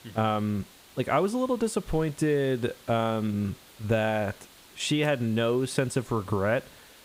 Um, like I was a little disappointed um, that she had no sense of regret